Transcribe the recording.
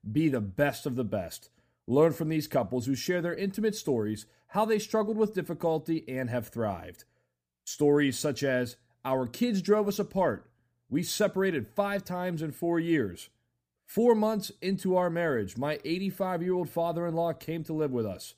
be the best of the best. Learn from these couples who share their intimate stories how they struggled with difficulty and have thrived. Stories such as our kids drove us apart. We separated 5 times in 4 years. 4 months into our marriage, my 85-year-old father-in-law came to live with us.